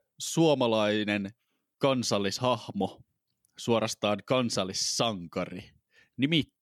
suomalainen kansallishahmo, suorastaan kansallissankari.